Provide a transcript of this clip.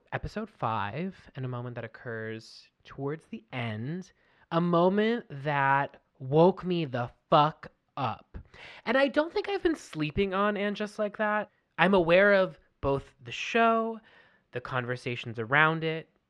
episode 5 and a moment that occurs towards the end, a moment that woke me the fuck up. And I don't think I've been sleeping on and just like that. I'm aware of both the show, the conversations around it.